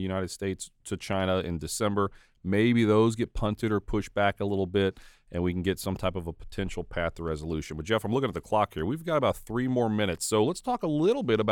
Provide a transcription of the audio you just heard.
United States to China in December. Maybe those get punted or pushed back a little bit and we can get some type of a potential path to resolution. But Jeff, I'm looking at the clock here. We've got about three more minutes. So let's talk a little bit